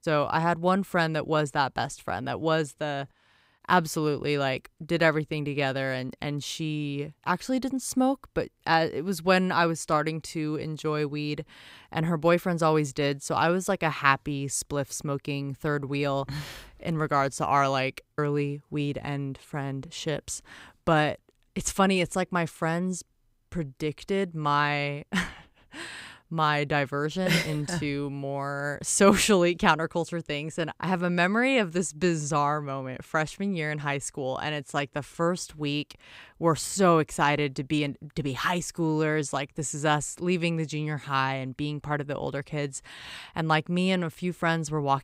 So I had one friend that was that best friend that was the absolutely like did everything together and and she actually didn't smoke but uh, it was when i was starting to enjoy weed and her boyfriend's always did so i was like a happy spliff smoking third wheel in regards to our like early weed and friendships but it's funny it's like my friends predicted my my diversion into more socially counterculture things and i have a memory of this bizarre moment freshman year in high school and it's like the first week we're so excited to be in, to be high schoolers like this is us leaving the junior high and being part of the older kids and like me and a few friends were